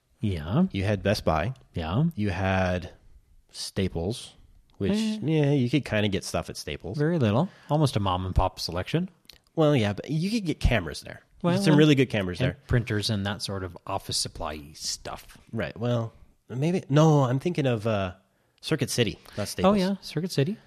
Yeah. You had Best Buy. Yeah. You had Staples, which, mm. yeah, you could kind of get stuff at Staples. Very little. Almost a mom and pop selection. Well, yeah, but you could get cameras there. You well, get some really good cameras there. Printers and that sort of office supply stuff. Right. Well, maybe. No, I'm thinking of. uh Circuit City, that's Oh, yeah, Circuit City.